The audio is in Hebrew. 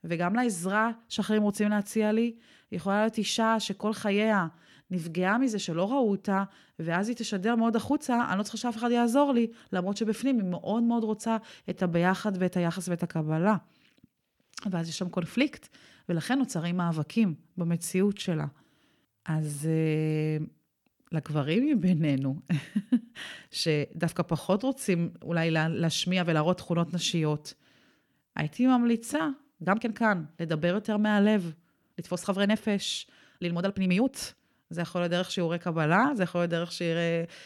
וגם לעזרה שאחרים רוצים להציע לי. יכולה להיות אישה שכל חייה נפגעה מזה שלא ראו אותה, ואז היא תשדר מאוד החוצה, אני לא צריכה שאף אחד יעזור לי, למרות שבפנים היא מאוד מאוד רוצה את הביחד ואת היחס ואת הקבלה. ואז יש שם קונפליקט, ולכן נוצרים מאבקים במציאות שלה. אז äh, לגברים מבינינו, שדווקא פחות רוצים אולי להשמיע ולהראות תכונות נשיות, הייתי ממליצה. גם כן כאן, לדבר יותר מהלב, לתפוס חברי נפש, ללמוד על פנימיות. זה יכול להיות דרך שיעורי קבלה, זה יכול להיות דרך שיראה...